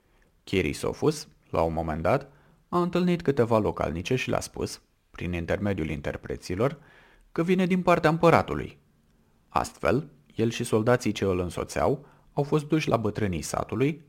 Chirisofus, la un moment dat, a întâlnit câteva localnice și le-a spus, prin intermediul interpreților, că vine din partea împăratului. Astfel, el și soldații ce îl însoțeau au fost duși la bătrânii satului